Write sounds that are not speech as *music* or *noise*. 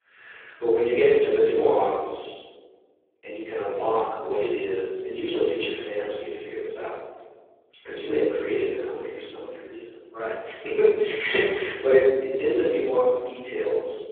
but when you get into the nuance and you can unlock what it is and usually it takes your fans for you to figure this out because you may have created the company for some other reason right *laughs* but it's it's in the nuance details